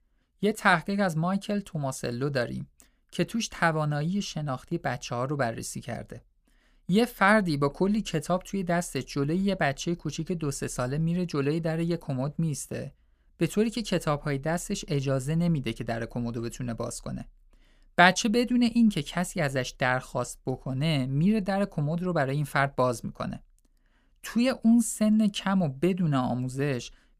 یه تحقیق از مایکل توماسلو داریم که توش توانایی شناختی بچه ها رو بررسی کرده یه فردی با کلی کتاب توی دست جلوی یه بچه کوچیک دو ساله میره جلوی در یه کمد میسته به طوری که کتاب های دستش اجازه نمیده که در کمدو بتونه باز کنه بچه بدون اینکه کسی ازش درخواست بکنه میره در کمد رو برای این فرد باز میکنه توی اون سن کم و بدون آموزش